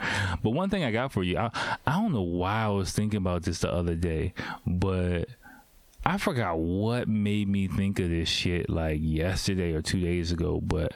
but one thing I got for you. I I don't know why I was thinking about this the other day, but I forgot what made me think of this shit like yesterday or two days ago, but